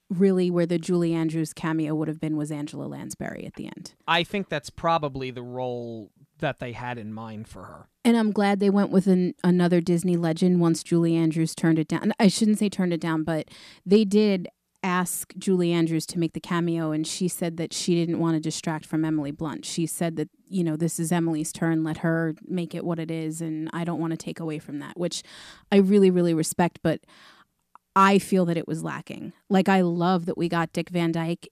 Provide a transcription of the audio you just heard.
really where the julie andrews cameo would have been was angela lansbury at the end i think that's probably the role that they had in mind for her and I'm glad they went with an, another Disney legend once Julie Andrews turned it down. I shouldn't say turned it down, but they did ask Julie Andrews to make the cameo and she said that she didn't want to distract from Emily Blunt. She said that, you know, this is Emily's turn, let her make it what it is and I don't want to take away from that, which I really really respect, but I feel that it was lacking. Like I love that we got Dick Van Dyke.